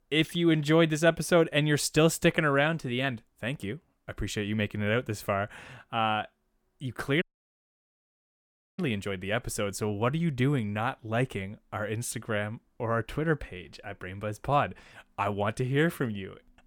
if you enjoyed this episode and you're still sticking around to the end thank you i appreciate you making it out this far uh, you clearly enjoyed the episode so what are you doing not liking our instagram or our twitter page at Brain Buzz Pod? i want to hear from you